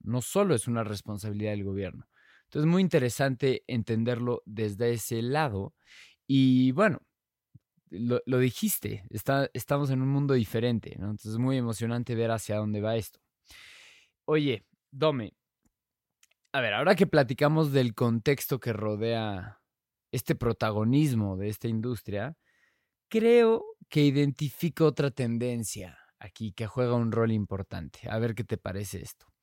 No solo es una responsabilidad del gobierno. Entonces es muy interesante entenderlo desde ese lado y bueno. Lo, lo dijiste, Está, estamos en un mundo diferente, ¿no? Entonces es muy emocionante ver hacia dónde va esto. Oye, Dome, a ver, ahora que platicamos del contexto que rodea este protagonismo de esta industria, creo que identifico otra tendencia aquí que juega un rol importante. A ver qué te parece esto.